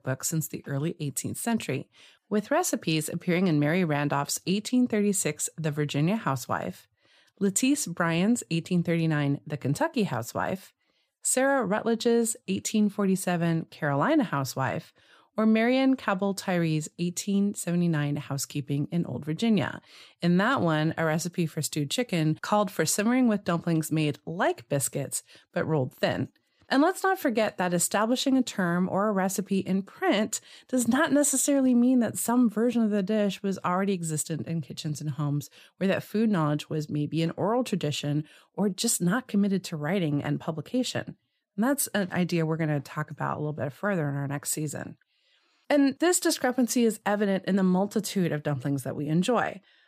since the early 18th century, with recipes appearing in Mary Randolph's 1836 The Virginia Housewife, Lettice Bryan's 1839 The Kentucky Housewife, Sarah Rutledge's 1847 Carolina Housewife. Or Marion Cabell Tyree's 1879 Housekeeping in Old Virginia. In that one, a recipe for stewed chicken called for simmering with dumplings made like biscuits, but rolled thin. And let's not forget that establishing a term or a recipe in print does not necessarily mean that some version of the dish was already existent in kitchens and homes, where that food knowledge was maybe an oral tradition or just not committed to writing and publication. And that's an idea we're gonna talk about a little bit further in our next season. And this discrepancy is evident in the multitude of dumplings that we enjoy.